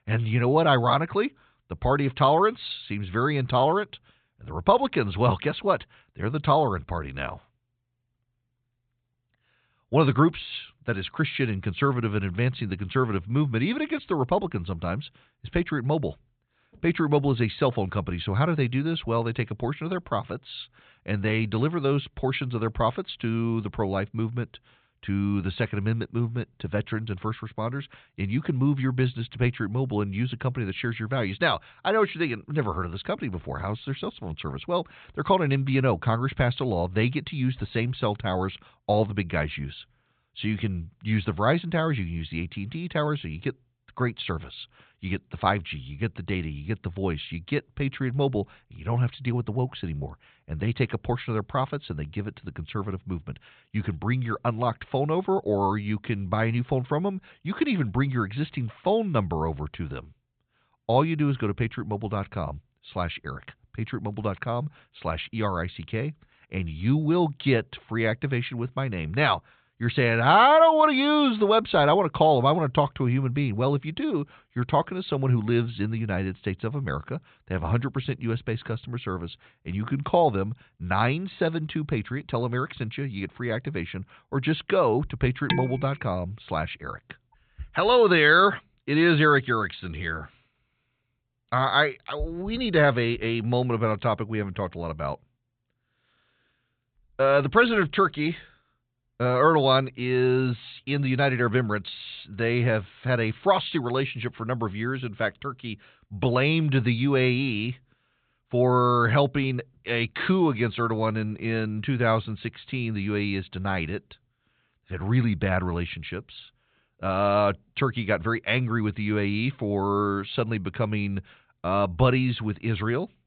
And you know what? Ironically, the party of tolerance seems very intolerant. And the Republicans, well, guess what? They're the tolerant party now one of the groups that is christian and conservative and advancing the conservative movement even against the republicans sometimes is patriot mobile patriot mobile is a cell phone company so how do they do this well they take a portion of their profits and they deliver those portions of their profits to the pro-life movement To the Second Amendment movement, to veterans and first responders, and you can move your business to Patriot Mobile and use a company that shares your values. Now, I know what you're thinking: never heard of this company before. How's their cell phone service? Well, they're called an MVNO. Congress passed a law; they get to use the same cell towers all the big guys use. So you can use the Verizon towers, you can use the AT&T towers, so you get. Great service. You get the 5G, you get the data, you get the voice, you get Patriot Mobile, you don't have to deal with the wokes anymore. And they take a portion of their profits and they give it to the conservative movement. You can bring your unlocked phone over or you can buy a new phone from them. You can even bring your existing phone number over to them. All you do is go to patriotmobile.com slash Eric. PatriotMobile.com slash E R-I-C-K, and you will get free activation with my name. Now you're saying, I don't want to use the website. I want to call them. I want to talk to a human being. Well, if you do, you're talking to someone who lives in the United States of America. They have 100% U.S. based customer service, and you can call them 972 Patriot. Tell them Eric sent you. You get free activation, or just go to patriotmobile.com slash Eric. Hello there. It is Eric Erickson here. Uh, I, I We need to have a, a moment about a topic we haven't talked a lot about. Uh, the president of Turkey. Uh, Erdogan is in the United Arab Emirates. They have had a frosty relationship for a number of years. In fact, Turkey blamed the UAE for helping a coup against Erdogan in, in 2016. The UAE has denied it. They had really bad relationships. Uh, Turkey got very angry with the UAE for suddenly becoming uh, buddies with Israel.